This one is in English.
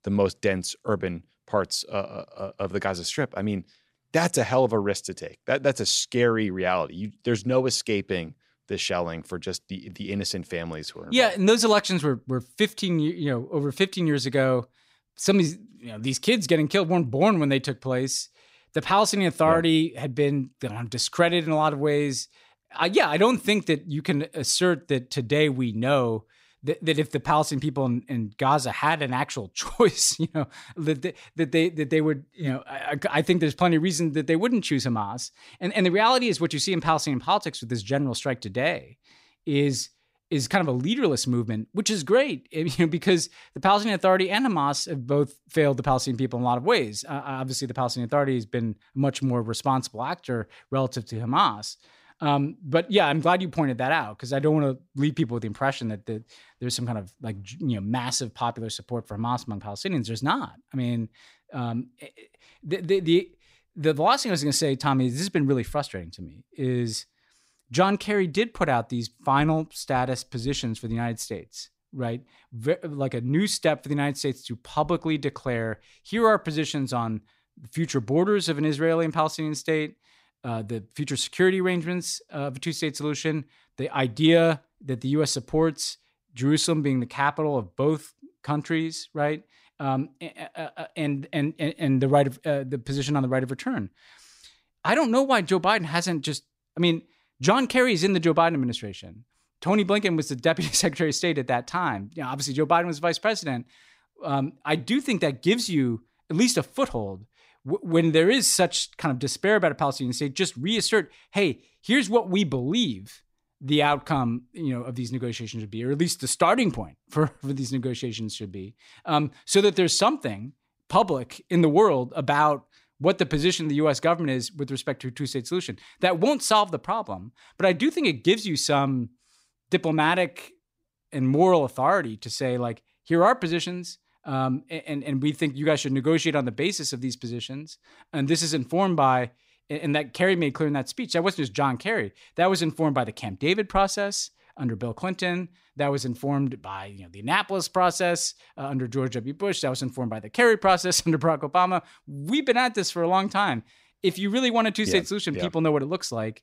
the most dense urban parts uh, uh, of the Gaza strip i mean that's a hell of a risk to take that that's a scary reality you, there's no escaping the shelling for just the, the innocent families who are involved. Yeah and those elections were were 15 you know over 15 years ago some of these, you know these kids getting killed weren't born when they took place the Palestinian Authority yeah. had been discredited in a lot of ways. Uh, yeah, I don't think that you can assert that today we know that, that if the Palestinian people in, in Gaza had an actual choice, you know, that they that they, that they would, you know, I, I think there's plenty of reason that they wouldn't choose Hamas. And, and the reality is, what you see in Palestinian politics with this general strike today is is kind of a leaderless movement which is great you know, because the palestinian authority and hamas have both failed the palestinian people in a lot of ways uh, obviously the palestinian authority has been a much more responsible actor relative to hamas um, but yeah i'm glad you pointed that out because i don't want to leave people with the impression that the, there's some kind of like you know massive popular support for hamas among palestinians there's not i mean um, the, the, the, the last thing i was going to say tommy this has been really frustrating to me is John Kerry did put out these final status positions for the United States right v- like a new step for the United States to publicly declare here are positions on the future borders of an Israeli and Palestinian state uh, the future security arrangements of a two-state solution the idea that the u.S supports Jerusalem being the capital of both countries right um, and and and the right of uh, the position on the right of return I don't know why Joe Biden hasn't just I mean, John Kerry is in the Joe Biden administration. Tony Blinken was the deputy secretary of state at that time. You know, obviously, Joe Biden was vice president. Um, I do think that gives you at least a foothold w- when there is such kind of despair about a Palestinian state, just reassert hey, here's what we believe the outcome you know, of these negotiations should be, or at least the starting point for, for these negotiations should be, um, so that there's something public in the world about what the position of the u.s government is with respect to a two-state solution that won't solve the problem but i do think it gives you some diplomatic and moral authority to say like here are positions um, and, and we think you guys should negotiate on the basis of these positions and this is informed by and that kerry made clear in that speech that wasn't just john kerry that was informed by the camp david process under Bill Clinton. That was informed by you know, the Annapolis process uh, under George W. Bush. That was informed by the Kerry process under Barack Obama. We've been at this for a long time. If you really want a two state yeah, solution, yeah. people know what it looks like.